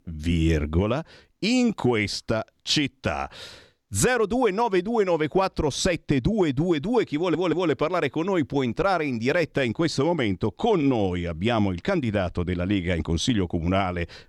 virgola, in questa città 0292947222, chi vuole parlare con noi può entrare in diretta in questo momento con noi abbiamo il candidato della Lega in Consiglio Comunale